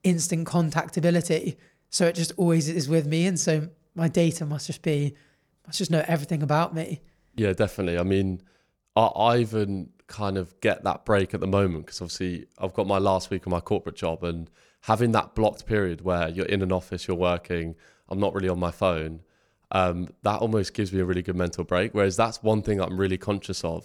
instant contactability. So it just always is with me. And so my data must just be, must just know everything about me. Yeah, definitely. I mean, I, I even kind of get that break at the moment because obviously I've got my last week of my corporate job and. Having that blocked period where you're in an office, you're working. I'm not really on my phone. Um, that almost gives me a really good mental break. Whereas that's one thing I'm really conscious of,